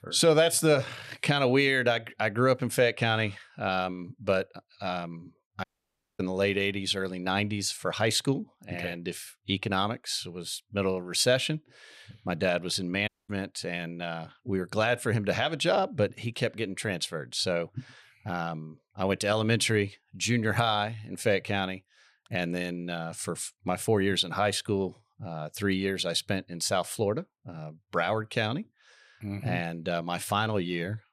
Or? So, that's the kind of weird. I, I grew up in Fayette County, um, but um, in the late 80s, early 90s for high school. And okay. if economics was middle of recession, my dad was in management, and uh, we were glad for him to have a job, but he kept getting transferred. So, um, I went to elementary, junior high in Fayette County, and then uh, for f- my four years in high school, uh, three years I spent in South Florida, uh, Broward County, mm-hmm. and uh, my final year